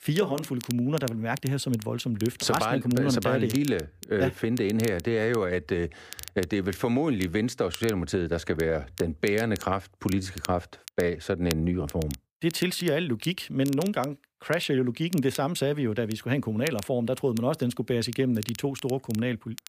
fire håndfulde kommuner, der vil mærke det her som et voldsomt løft. Så, så bare, af så bare det lille øh, finde ind her, det er jo, at, øh, at det er vel formodentlig Venstre og Socialdemokratiet, der skal være den bærende kraft, politiske kraft bag sådan en ny reform? Det tilsiger al logik, men nogle gange crasher jo logikken. Det samme sagde vi jo, da vi skulle have en kommunalreform. Der troede man også, at den skulle bæres igennem af de to store